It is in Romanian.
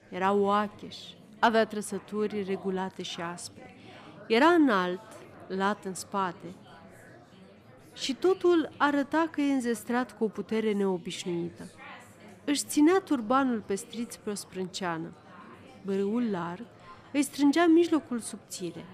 era oacheș, avea trăsături regulate și aspre. Era înalt, lat în spate, și totul arăta că e înzestrat cu o putere neobișnuită. Își ținea turbanul pe pe o sprânceană. Bărâul larg îi strângea mijlocul subțire.